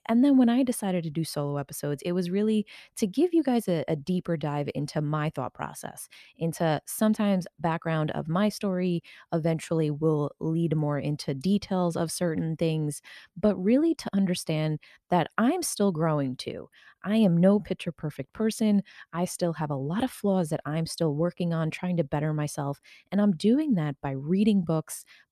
And then when I decided to do solo episodes, it was really to give you guys a, a deeper dive into my thought process, into sometimes background. Of my story eventually will lead more into details of certain things, but really to understand that I'm still growing too. I am no picture perfect person. I still have a lot of flaws that I'm still working on trying to better myself. And I'm doing that by reading books,